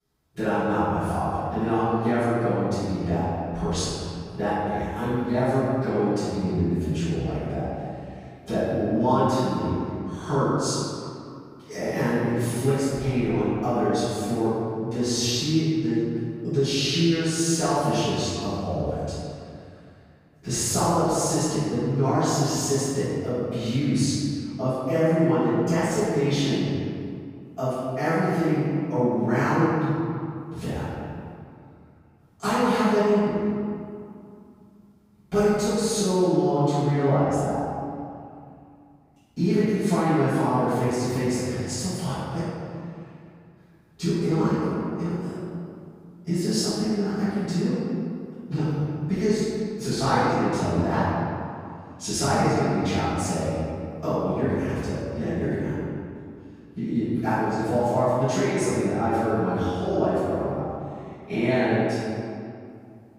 that I'm not my father I and mean, then I'm never going to be that person that man I'm never going to be an individual like that that wantonly hurts and inflicts pain on others for the sheer the the sheer selfishness of all of it, the solipsistic, the narcissistic abuse of everyone, the decimation of everything around them. I don't have that in me. But it took so long to realize that. Even confronting my father face to face, like I still thought, wait, "Do am I?" Am I is this something that I could do? No, because society is going to tell you that. Society is going to reach out and say, oh, well, you're going to have to, yeah, you're going to. You, you, apple doesn't fall far from the tree, is something that I've heard my whole life growing up. And